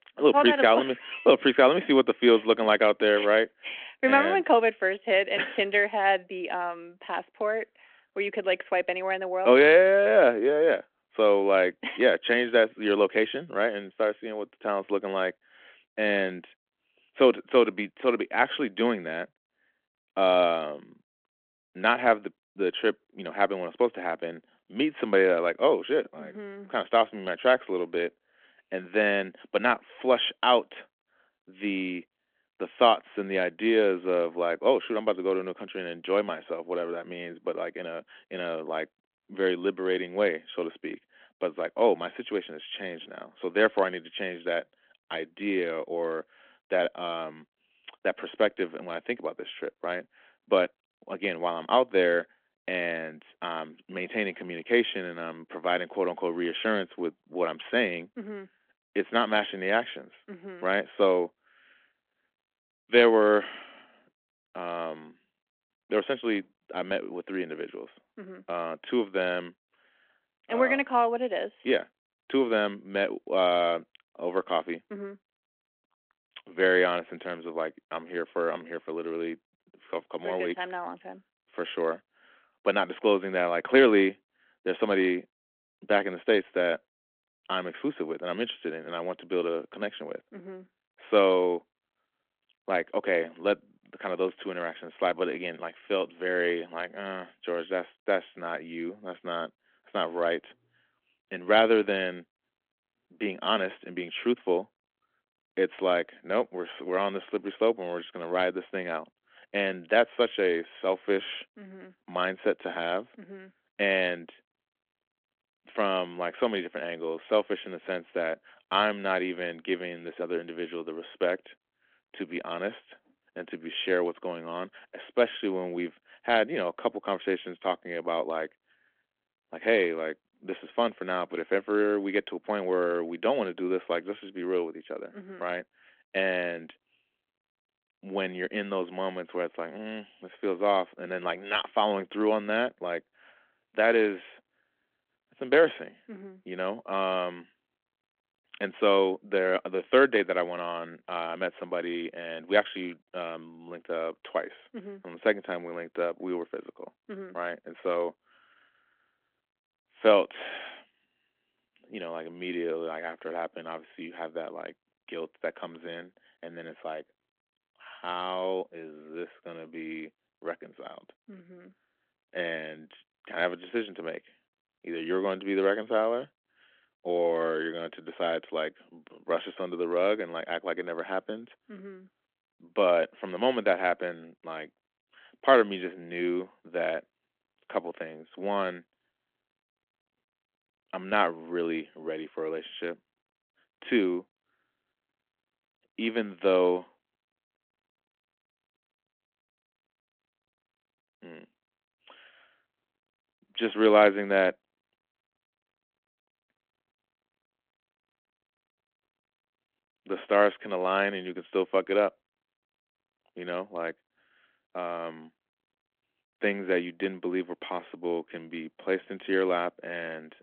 a little pre scout, a little, little pre scout. Let me see what the field's looking like out there, right? Remember and- when COVID first hit and Tinder had the um, passport where you could like swipe anywhere in the world? Oh, yeah, yeah, yeah, yeah. yeah, yeah. So like yeah change that your location right and start seeing what the town's looking like and so to, so to be so to be actually doing that um not have the the trip you know happen when it's supposed to happen meet somebody that like oh shit like mm-hmm. kind of stops me in my tracks a little bit and then but not flush out the the thoughts and the ideas of like oh shoot I'm about to go to a new country and enjoy myself whatever that means but like in a in a like very liberating way, so to speak. But it's like, oh, my situation has changed now, so therefore I need to change that idea or that um, that perspective. And when I think about this trip, right? But again, while I'm out there and i maintaining communication and I'm providing quote unquote reassurance with what I'm saying, mm-hmm. it's not matching the actions, mm-hmm. right? So there were um, there were essentially. I met with three individuals. Mm-hmm. Uh, two of them, and we're uh, gonna call it what it is. Yeah, two of them met uh, over coffee. Mm-hmm. Very honest in terms of like, I'm here for. I'm here for literally a couple for more a good weeks. Not a long time for sure, but not disclosing that. Like clearly, there's somebody back in the states that I'm exclusive with and I'm interested in and I want to build a connection with. Mm-hmm. So, like, okay, let kind of those two interactions slide but again like felt very like uh george that's that's not you that's not that's not right and rather than being honest and being truthful it's like nope we're we're on the slippery slope and we're just gonna ride this thing out and that's such a selfish mm-hmm. mindset to have mm-hmm. and from like so many different angles selfish in the sense that i'm not even giving this other individual the respect to be honest and to be share what's going on especially when we've had you know a couple conversations talking about like like hey like this is fun for now but if ever we get to a point where we don't want to do this like let's just be real with each other mm-hmm. right and when you're in those moments where it's like mm, this feels off and then like not following through on that like that is it's embarrassing mm-hmm. you know um. And so there, the third day that I went on, uh, I met somebody, and we actually um, linked up twice. Mm-hmm. And the second time we linked up, we were physical, mm-hmm. right? And so felt, you know, like immediately, like after it happened, obviously you have that like guilt that comes in. And then it's like, how is this gonna be reconciled? Mm-hmm. And kind of have a decision to make. Either you're going to be the reconciler or you're going to, to decide to like rush this under the rug and like act like it never happened mm-hmm. but from the moment that happened like part of me just knew that a couple things one i'm not really ready for a relationship two even though hmm, just realizing that The stars can align, and you can still fuck it up. You know, like um, things that you didn't believe were possible can be placed into your lap. And